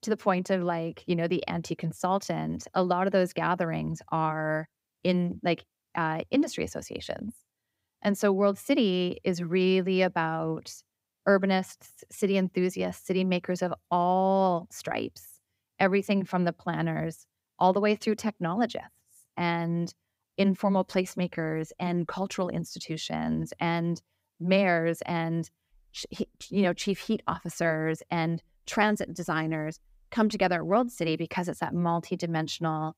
to the point of like, you know, the anti consultant, a lot of those gatherings are in like uh, industry associations. And so World City is really about urbanists city enthusiasts city makers of all stripes everything from the planners all the way through technologists and informal placemakers and cultural institutions and mayors and you know chief heat officers and transit designers come together at world city because it's that multi-dimensional